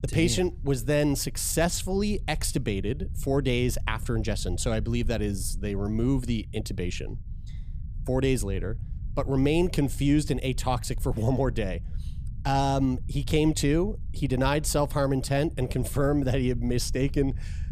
The Damn. patient was then successfully extubated four days after ingestion. So I believe that is, they removed the intubation four days later. But remained confused and atoxic for one more day. Um, he came to. He denied self harm intent and confirmed that he had mistaken.